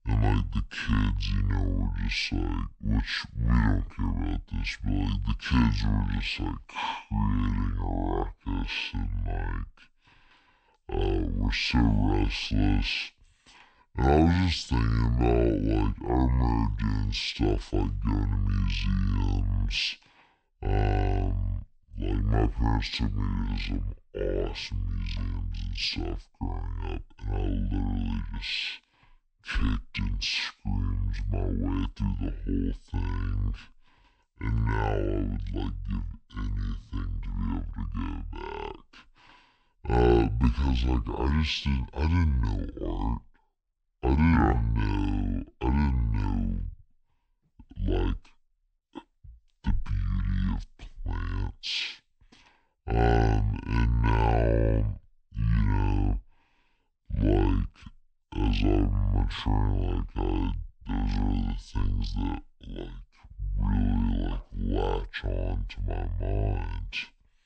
and like the kids, you know, were just like which we don't care about this, but like the kids were just like creating a ruckus and like. Uh, we're so restless and I was just thinking about like I remember doing stuff like going to museums um like my parents took me to some awesome museums and stuff growing up and I literally just kicked and screamed my way through the whole thing and now I would like give anything to be able to go back uh, because like I just didn't I didn't know art I didn't yeah. know I didn't know like the beauty of plants um and now you know like, as i'm maturing like i those are the things that like really like latch on to my mind